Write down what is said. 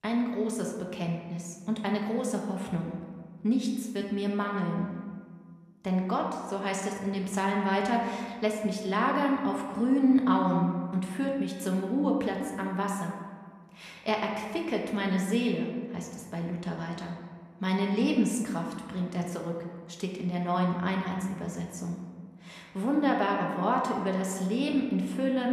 ein großes Bekenntnis und eine große Hoffnung nichts wird mir mangeln. Denn Gott, so heißt es in dem Psalm weiter, lässt mich lagern auf grünen Auen und führt mich zum Ruheplatz am Wasser. Er erquicket meine Seele, heißt es bei Luther weiter. Meine Lebenskraft bringt er zurück, steht in der neuen Einheitsübersetzung. Wunderbare Worte über das Leben in Fülle,